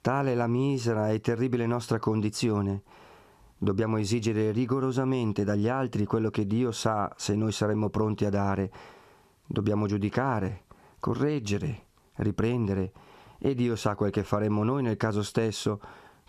tale la misera e terribile nostra condizione. Dobbiamo esigere rigorosamente dagli altri quello che Dio sa se noi saremmo pronti a dare. Dobbiamo giudicare, correggere, riprendere, e Dio sa quel che faremmo noi nel caso stesso,